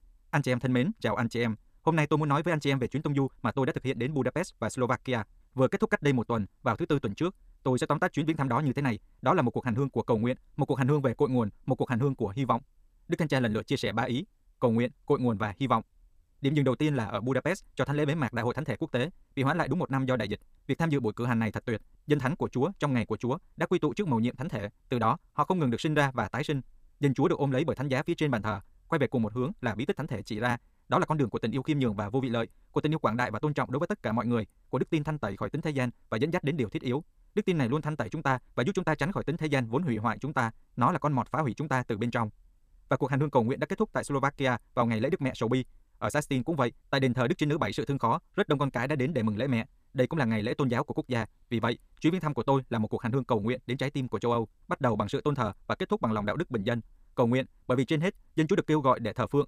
Anh chị em thân mến, chào anh chị em. Hôm nay tôi muốn nói với anh chị em về chuyến tung du mà tôi đã thực hiện đến Budapest và Slovakia. Vừa kết thúc cách đây một tuần, vào thứ tư tuần trước, tôi sẽ tóm tắt chuyến viếng thăm đó như thế này đó là một cuộc hành hương của cầu nguyện, một cuộc hành hương về cội nguồn, một cuộc hành hương của hy vọng. Đức Thanh Cha lần lượt chia sẻ ba ý, cầu nguyện, cội nguồn và hy vọng. Điểm dừng đầu tiên là ở Budapest cho thánh lễ bế mạc Đại hội Thánh thể quốc tế, bị hoãn lại đúng một năm do đại dịch. Việc tham dự buổi cử hành này thật tuyệt. Dân thánh của Chúa trong ngày của Chúa đã quy tụ trước mầu nhiệm thánh thể. Từ đó, họ không ngừng được sinh ra và tái sinh Dân Chúa được ôm lấy bởi thánh giá phía trên bàn thờ, quay về cùng một hướng là bí tích thánh thể chỉ ra đó là con đường của tình yêu khiêm nhường và vô vị lợi, của tình yêu quảng đại và tôn trọng đối với tất cả mọi người, của đức tin thanh tẩy khỏi tính thế gian và dẫn dắt đến điều thiết yếu. Đức tin này luôn thanh tẩy chúng ta và giúp chúng ta tránh khỏi tính thế gian vốn hủy hoại chúng ta, nó là con mọt phá hủy chúng ta từ bên trong. Và cuộc hành hương cầu nguyện đã kết thúc tại Slovakia vào ngày lễ Đức Mẹ Sầu Bi. Ở Sastin cũng vậy, tại đền thờ Đức Trinh Nữ Bảy Sự Thương Khó, rất đông con cái đã đến để mừng lễ mẹ. Đây cũng là ngày lễ tôn giáo của quốc gia. Vì vậy, chuyến viếng thăm của tôi là một cuộc hàn hương cầu nguyện đến trái tim của châu Âu, bắt đầu bằng sự tôn thờ và kết thúc bằng lòng đạo đức bình dân. Cầu nguyện, bởi vì trên hết, dân chúa được kêu gọi để thờ phượng,